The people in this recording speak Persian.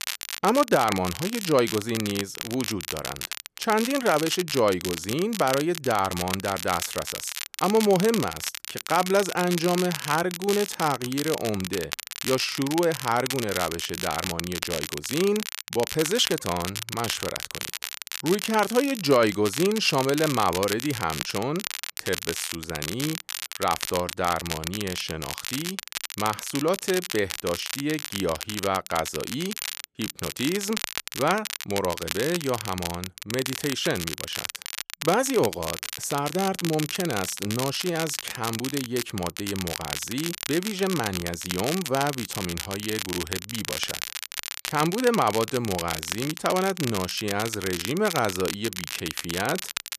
اما درمانهای جایگزین نیز وجود دارند چندین روش جایگزین برای درمان در دسترس است اما مهم است که قبل از انجام هر گونه تغییر عمده یا شروع هر گونه روش درمانی جایگزین با پزشکتان مشورت کنید روی کردهای جایگزین شامل مواردی همچون طب سوزنی، رفتار درمانی شناختی، محصولات بهداشتی گیاهی و غذایی، هیپنوتیزم و مراقبه یا همان مدیتیشن می باشد. بعضی اوقات سردرد ممکن است ناشی از کمبود یک ماده مغذی به ویژه منیزیوم و ویتامین های گروه B باشد. کمبود مواد مغذی می تواند ناشی از رژیم غذایی بیکیفیت،